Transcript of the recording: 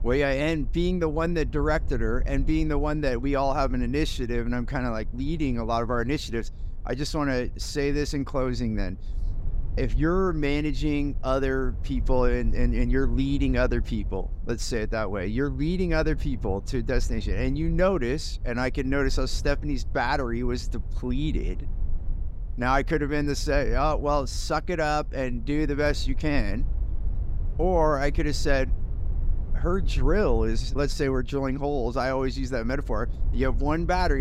Well, yeah, and being the one that directed her and being the one that we all have an initiative, and I'm kind of like leading a lot of our initiatives. I just want to say this in closing then. If you're managing other people and, and, and you're leading other people, let's say it that way, you're leading other people to a destination, and you notice, and I can notice how Stephanie's battery was depleted. Now, I could have been to say, oh, well, suck it up and do the best you can. Or I could have said, her drill is let's say we're drilling holes i always use that metaphor you have one